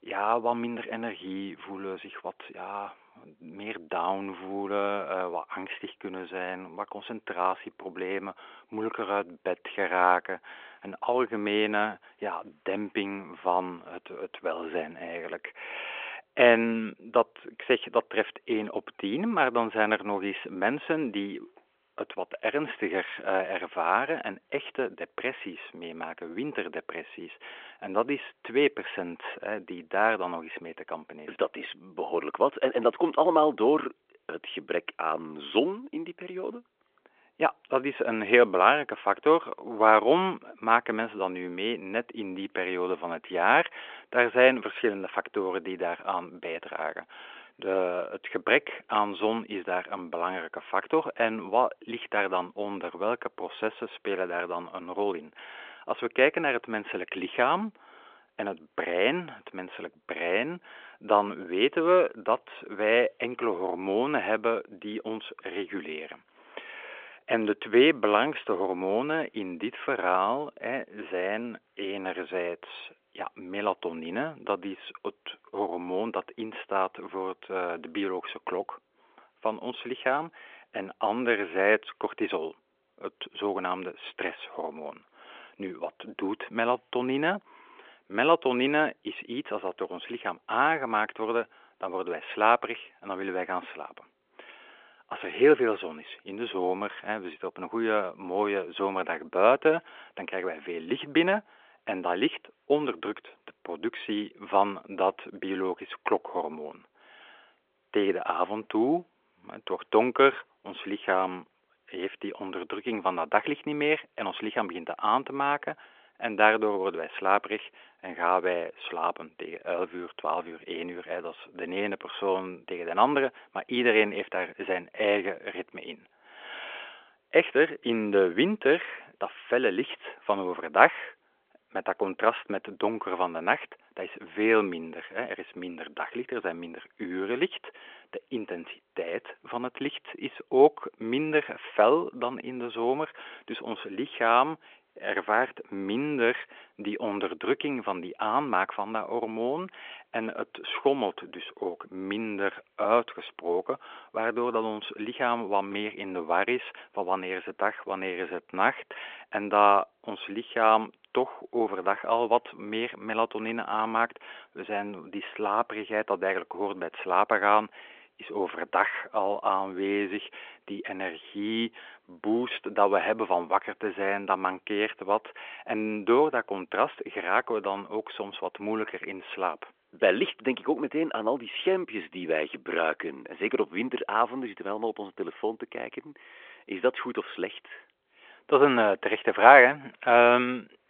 ja, wat minder energie voelen. Zich wat. Ja meer down voelen, wat angstig kunnen zijn, wat concentratieproblemen, moeilijker uit bed geraken. Een algemene ja, demping van het, het welzijn eigenlijk. En dat, ik zeg, dat treft één op tien, maar dan zijn er nog eens mensen die het wat ernstiger ervaren en echte depressies meemaken, winterdepressies. En dat is 2% die daar dan nog eens mee te kampen heeft. Dat is behoorlijk wat. En, en dat komt allemaal door het gebrek aan zon in die periode? Ja, dat is een heel belangrijke factor. Waarom maken mensen dan nu mee, net in die periode van het jaar? Daar zijn verschillende factoren die daaraan bijdragen. De, het gebrek aan zon is daar een belangrijke factor en wat ligt daar dan onder, welke processen spelen daar dan een rol in? Als we kijken naar het menselijk lichaam en het brein, het menselijk brein, dan weten we dat wij enkele hormonen hebben die ons reguleren. En de twee belangrijkste hormonen in dit verhaal hè, zijn enerzijds... Ja, melatonine, dat is het hormoon dat instaat voor het, de biologische klok van ons lichaam. En anderzijds cortisol, het zogenaamde stresshormoon. Nu, wat doet melatonine? Melatonine is iets, als dat door ons lichaam aangemaakt wordt, dan worden wij slaperig en dan willen wij gaan slapen. Als er heel veel zon is in de zomer, hè, we zitten op een goede, mooie zomerdag buiten, dan krijgen wij veel licht binnen... En dat licht onderdrukt de productie van dat biologisch klokhormoon. Tegen de avond toe, het wordt donker, ons lichaam heeft die onderdrukking van dat daglicht niet meer en ons lichaam begint dat aan te maken. En daardoor worden wij slaperig en gaan wij slapen tegen 11 uur, 12 uur, 1 uur. Dat is de ene persoon tegen de andere, maar iedereen heeft daar zijn eigen ritme in. Echter, in de winter, dat felle licht van overdag. Met dat contrast met het donker van de nacht, dat is veel minder. Er is minder daglicht, er zijn minder urenlicht. De intensiteit van het licht is ook minder fel dan in de zomer. Dus ons lichaam ervaart minder die onderdrukking van die aanmaak van dat hormoon en het schommelt dus ook minder uitgesproken waardoor dat ons lichaam wat meer in de war is van wanneer is het dag wanneer is het nacht en dat ons lichaam toch overdag al wat meer melatonine aanmaakt we zijn die slaperigheid dat eigenlijk hoort bij het slapen gaan is overdag al aanwezig. Die energieboost dat we hebben van wakker te zijn, dat mankeert wat. En door dat contrast geraken we dan ook soms wat moeilijker in slaap. Bij licht denk ik ook meteen aan al die schermpjes die wij gebruiken. En zeker op winteravonden zitten we allemaal op onze telefoon te kijken. Is dat goed of slecht? Dat is een terechte vraag. Hè. Um,